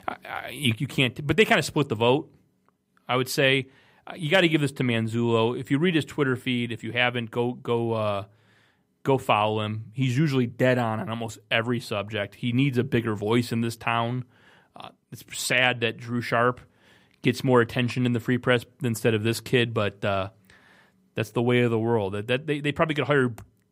you can't. But they kind of split the vote. I would say you got to give this to Manzullo. If you read his Twitter feed, if you haven't, go go uh, go follow him. He's usually dead on on almost every subject. He needs a bigger voice in this town. Uh, It's sad that Drew Sharp gets more attention in the free press instead of this kid. But uh, that's the way of the world. That that they they probably could hire